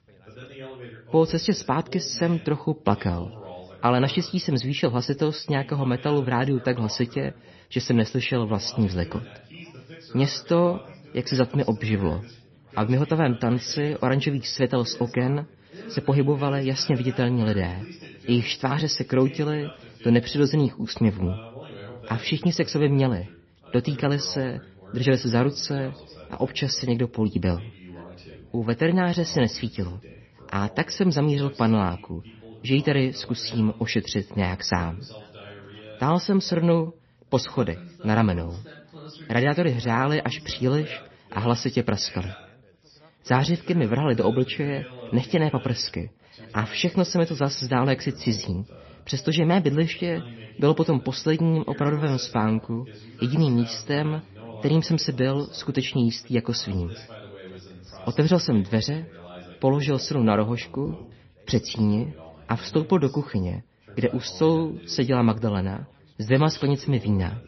Po cestě zpátky jsem trochu plakal, ale naštěstí jsem zvýšil hlasitost nějakého metalu v rádiu tak hlasitě, že jsem neslyšel vlastní vzlekot. Město, jak si za tmy, obživlo, a v myhotavém tanci oranžových světel z oken se pohybovaly jasně viditelní lidé, jejich tváře se kroutily do nepřirozených úsměvů. A všichni se k sobě měli, dotýkali se, drželi se za ruce a občas se někdo políbil. U veterináře se nesvítilo, a tak jsem zamířil k paneláku, že ji tady zkusím ošetřit nějak sám. Tál jsem srnu po schodech na ramenou. Radiátory hřály až příliš a hlasitě praskaly. Zářivky mi vrhaly do obličeje nechtěné paprsky a všechno se mi to zase zdálo jaksi cizí, přestože mé bydliště bylo potom posledním opravdovém spánku jediným místem, kterým jsem si byl skutečně jistý jako svým. Otevřel jsem dveře položil srnu na rohošku, v síni a vstoupil do kuchyně, kde u stolu seděla Magdalena s dvěma sklenicmi vína